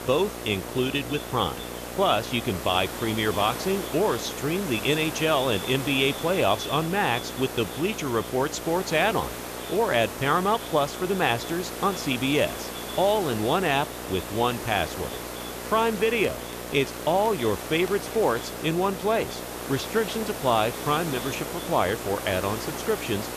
both included with Prime. Plus, you can buy Premier Boxing or stream the NHL and NBA playoffs on Max with the Bleacher Report Sports add-on or add Paramount Plus for the Masters on CBS. All in one app with one password. Prime Video. It's all your favorite sports in one place. Restrictions apply. Prime membership required for add on subscriptions.